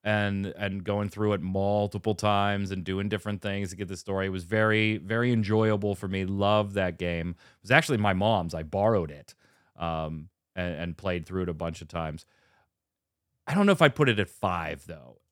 and, and going through it multiple times and doing different things to get the story it was very very enjoyable for me loved that game it was actually my mom's I borrowed it um and, and played through it a bunch of times I don't know if I put it at five though.